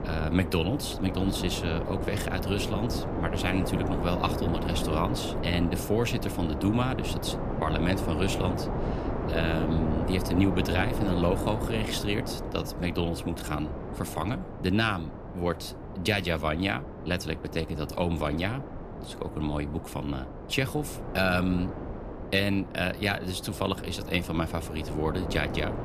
McDonald's. McDonald's is uh, ook weg uit Rusland, maar er zijn natuurlijk nog wel 800 restaurants. En de voorzitter van de Duma, dus dat is het parlement van Rusland, um, die heeft een nieuw bedrijf en een logo geregistreerd dat McDonald's moet gaan vervangen. De naam wordt Djadja Vanya, letterlijk betekent dat oom Vanya. Dat is ook een mooi boek van uh, Chekhov. Um, en uh, ja, dus toevallig is dat een van mijn favoriete woorden. Djadja.